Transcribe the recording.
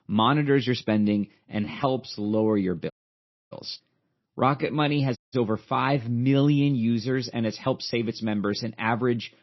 monitors your spending, and helps lower your bills. Rocket Money has over five million users and has helped save its members an average